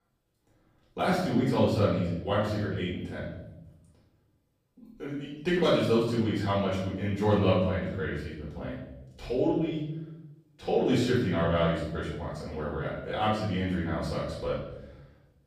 Last two weeks, all of a sudden, he's wide receiver eight and ten. Think about just those two weeks, how much we and Jordan Love playing as great as he's been playing. Totally totally shifting our values of christian watson and where we're at obviously the injury now sucks but